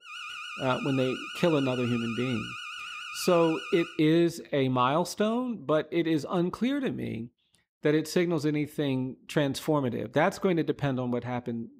uh, when they kill another human being. so it is a milestone, but it is unclear to me that it signals anything transformative. that's going to depend on what